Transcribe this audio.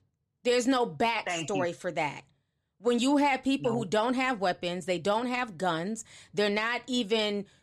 There's no backstory for that. When you have people no. who don't have weapons, they don't have guns, they're not even